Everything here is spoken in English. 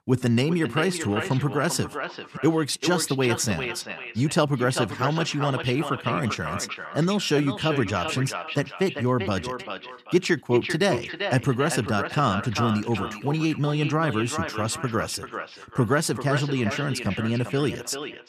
with the Name Your Price tool from Progressive. It works just the way it sounds. You tell Progressive how much you want to pay for car insurance, and they'll show you coverage options that fit your budget. Get your quote today at progressive.com to join the over 28 million drivers who trust Progressive. Progressive Casualty Insurance Company and Affiliates.